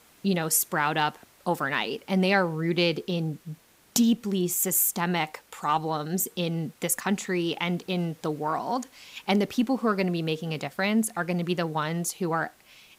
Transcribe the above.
you know, sprout up overnight and they are rooted in deeply systemic problems in this country and in the world and the people who are going to be making a difference are going to be the ones who are